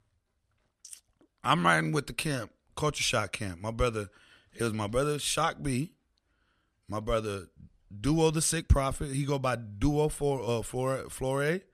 I'm riding with the camp, Culture Shock Camp. My brother it was my brother Shock B. My brother Duo the Sick Prophet. He go by Duo for uh Florey, Florie, Florey.